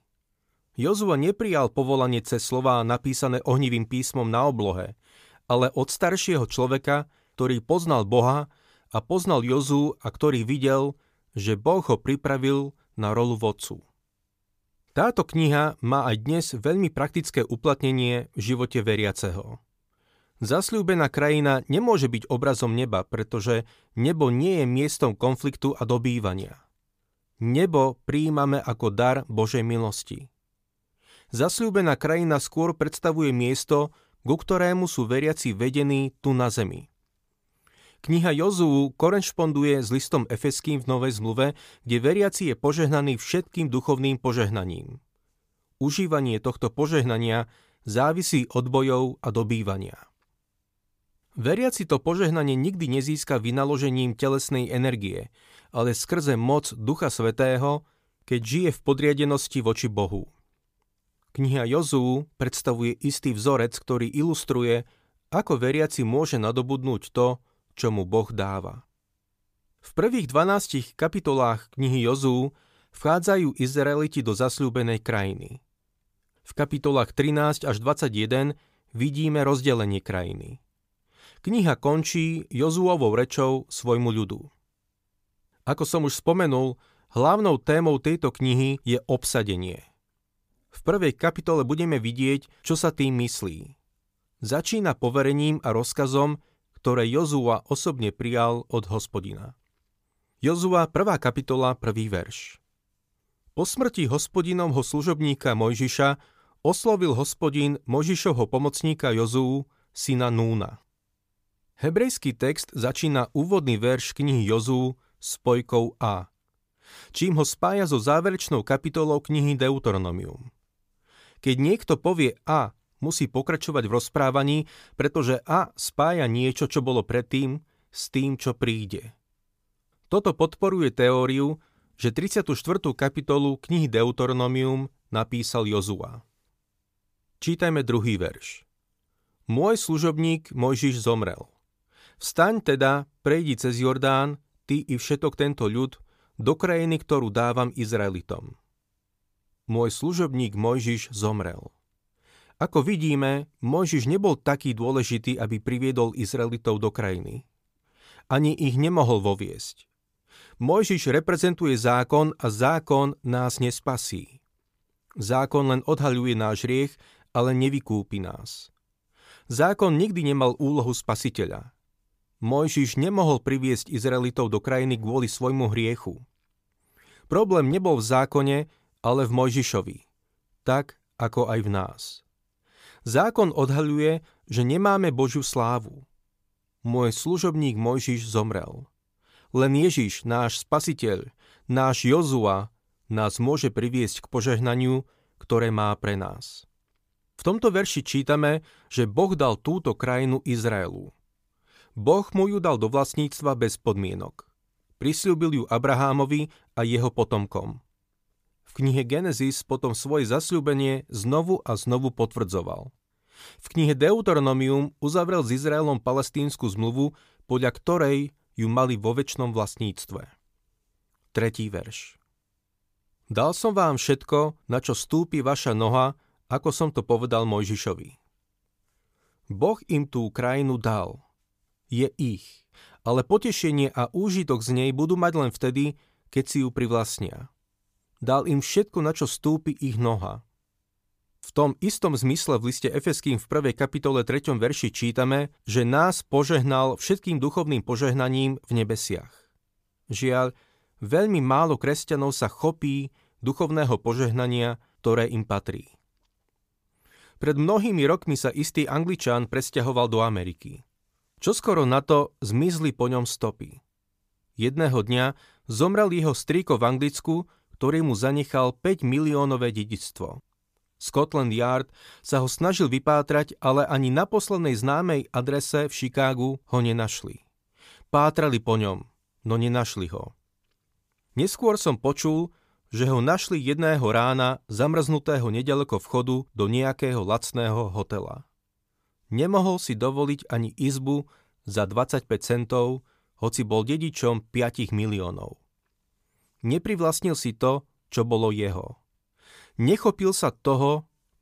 Jozua neprijal povolanie cez slova napísané ohnivým písmom na oblohe, ale od staršieho človeka, ktorý poznal Boha a poznal Jozu a ktorý videl, že Boh ho pripravil na rolu vodcu. Táto kniha má aj dnes veľmi praktické uplatnenie v živote veriaceho. Zasľúbená krajina nemôže byť obrazom neba, pretože nebo nie je miestom konfliktu a dobývania. Nebo prijímame ako dar Božej milosti zasľúbená krajina skôr predstavuje miesto, ku ktorému sú veriaci vedení tu na zemi. Kniha Jozú korenšponduje s listom efeským v Novej zmluve, kde veriaci je požehnaný všetkým duchovným požehnaním. Užívanie tohto požehnania závisí od bojov a dobývania. Veriaci to požehnanie nikdy nezíska vynaložením telesnej energie, ale skrze moc Ducha Svetého, keď žije v podriadenosti voči Bohu. Kniha Jozú predstavuje istý vzorec, ktorý ilustruje, ako veriaci môže nadobudnúť to, čo mu Boh dáva. V prvých 12 kapitolách knihy Jozú vchádzajú Izraeliti do zasľúbenej krajiny. V kapitolách 13 až 21 vidíme rozdelenie krajiny. Kniha končí Jozúovou rečou svojmu ľudu. Ako som už spomenul, hlavnou témou tejto knihy je obsadenie. V prvej kapitole budeme vidieť, čo sa tým myslí. Začína poverením a rozkazom, ktoré Jozua osobne prijal od hospodina. Jozua, prvá kapitola, prvý verš. Po smrti hospodinovho služobníka Mojžiša oslovil hospodin Mojžišovho pomocníka Jozú, syna Núna. Hebrejský text začína úvodný verš knihy Jozú s pojkou A, čím ho spája so záverečnou kapitolou knihy Deuteronomium. Keď niekto povie A, musí pokračovať v rozprávaní, pretože A spája niečo, čo bolo predtým, s tým, čo príde. Toto podporuje teóriu, že 34. kapitolu knihy Deuteronomium napísal Jozua. Čítajme druhý verš. Môj služobník Mojžiš zomrel. Vstaň teda, prejdi cez Jordán, ty i všetok tento ľud, do krajiny, ktorú dávam Izraelitom môj služobník Mojžiš zomrel. Ako vidíme, Mojžiš nebol taký dôležitý, aby priviedol Izraelitov do krajiny. Ani ich nemohol voviesť. Mojžiš reprezentuje zákon a zákon nás nespasí. Zákon len odhaľuje náš riech, ale nevykúpi nás. Zákon nikdy nemal úlohu spasiteľa. Mojžiš nemohol priviesť Izraelitov do krajiny kvôli svojmu hriechu. Problém nebol v zákone, ale v Mojžišovi, tak ako aj v nás. Zákon odhaľuje, že nemáme Božiu slávu. Môj služobník Mojžiš zomrel. Len Ježiš, náš spasiteľ, náš Jozua, nás môže priviesť k požehnaniu, ktoré má pre nás. V tomto verši čítame, že Boh dal túto krajinu Izraelu. Boh mu ju dal do vlastníctva bez podmienok. Prisľúbil ju Abrahámovi a jeho potomkom knihe Genesis potom svoje zasľúbenie znovu a znovu potvrdzoval. V knihe Deuteronomium uzavrel s Izraelom palestínsku zmluvu, podľa ktorej ju mali vo väčšnom vlastníctve. Tretí verš. Dal som vám všetko, na čo stúpi vaša noha, ako som to povedal Mojžišovi. Boh im tú krajinu dal. Je ich, ale potešenie a úžitok z nej budú mať len vtedy, keď si ju privlastnia dal im všetko, na čo stúpi ich noha. V tom istom zmysle v liste Efeským v 1. kapitole 3. verši čítame, že nás požehnal všetkým duchovným požehnaním v nebesiach. Žiaľ, veľmi málo kresťanov sa chopí duchovného požehnania, ktoré im patrí. Pred mnohými rokmi sa istý Angličan presťahoval do Ameriky. Čo skoro na to zmizli po ňom stopy. Jedného dňa zomrel jeho strýko v Anglicku, ktorý mu zanechal 5-miliónové dedičstvo. Scotland Yard sa ho snažil vypátrať, ale ani na poslednej známej adrese v Chicagu ho nenašli. Pátrali po ňom, no nenašli ho. Neskôr som počul, že ho našli jedného rána zamrznutého nedaleko vchodu do nejakého lacného hotela. Nemohol si dovoliť ani izbu za 25 centov, hoci bol dedičom 5-miliónov. Neprivlastnil si to, čo bolo jeho. Nechopil sa toho,